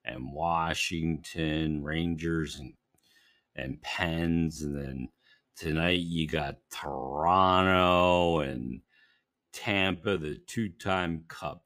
and Washington, Rangers and and Pens and then tonight you got Toronto and Tampa, the two-time cup